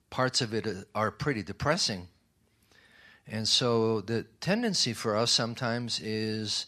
parts of it are pretty depressing. And so the tendency for us sometimes is